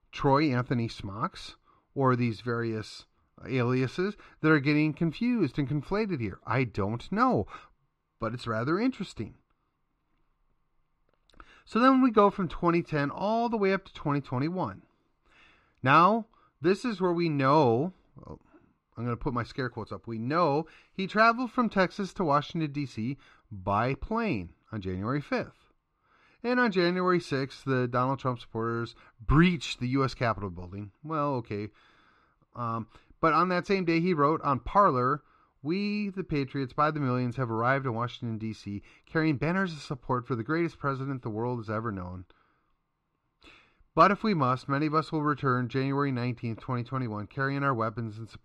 Troy Anthony Smocks or these various? Aliases that are getting confused and conflated here. I don't know, but it's rather interesting. So then we go from 2010 all the way up to 2021. Now, this is where we know well, I'm going to put my scare quotes up. We know he traveled from Texas to Washington, D.C. by plane on January 5th. And on January 6th, the Donald Trump supporters breached the U.S. Capitol building. Well, okay. Um, but on that same day, he wrote on parlor, "We, the Patriots, by the millions, have arrived in Washington, D.C., carrying banners of support for the greatest president the world has ever known. But if we must, many of us will return January nineteenth, twenty twenty-one, carrying our weapons in